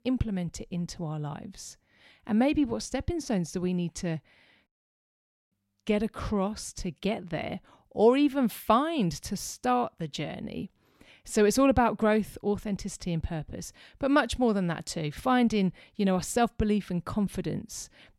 implement it into our lives? And maybe what stepping stones do we need to get across to get there or even find to start the journey so it's all about growth authenticity and purpose but much more than that too finding you know our self belief and confidence